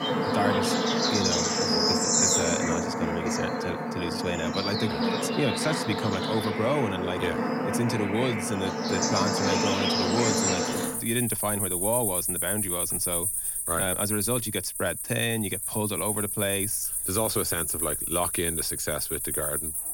the gardens you know this is this this uh, analogy is going to really start to, to lose its way now but like the okay. it's, you know it starts to become like overgrown and like yeah. it's into the woods and the, the plants are now growing into the woods and like okay. you didn't define where the wall was and the boundary was and so right. um, as a result you get spread thin you get pulled all over the place there's also a sense of like lock in the success with the garden